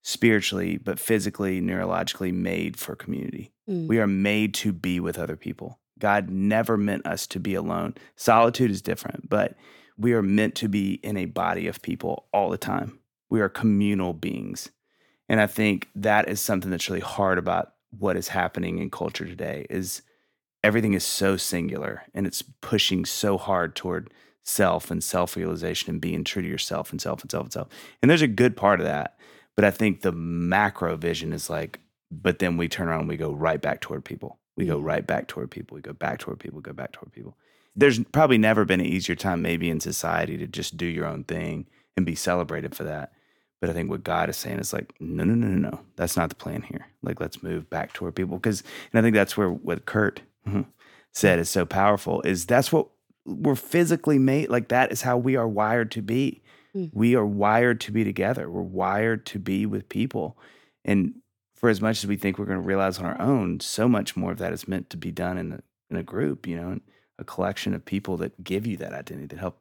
spiritually but physically, neurologically made for community. Mm-hmm. We are made to be with other people. God never meant us to be alone. Solitude is different, but we are meant to be in a body of people all the time. We are communal beings. And I think that is something that's really hard about what is happening in culture today is everything is so singular and it's pushing so hard toward self and self-realization and being true to yourself and self and self and self. And there's a good part of that. But I think the macro vision is like, but then we turn around and we go right back toward people. We mm-hmm. go right back toward people. We go back toward people, we go back toward people. There's probably never been an easier time, maybe in society, to just do your own thing and be celebrated for that. But I think what God is saying is like, no, no, no, no, no. That's not the plan here. Like, let's move back toward people. Cause and I think that's where what Kurt said is so powerful is that's what we're physically made. Like that is how we are wired to be. Mm. We are wired to be together. We're wired to be with people. And for as much as we think we're gonna realize on our own, so much more of that is meant to be done in the in a group, you know a collection of people that give you that identity to help